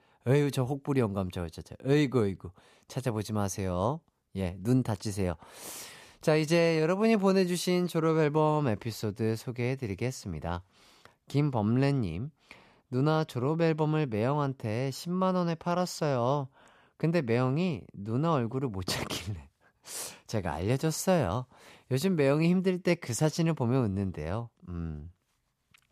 에이 구저 혹불이 영감 저저 저. 에이 그 이구 찾아보지 마세요. 예눈다치세요자 이제 여러분이 보내주신 졸업 앨범 에피소드 소개해드리겠습니다. 김범래님 누나 졸업 앨범을 매형한테 10만 원에 팔았어요. 근데 매형이 누나 얼굴을 못 찾길래. 제가 알려 줬어요. 요즘 매영이 힘들 때그 사진을 보면 웃는데요. 음.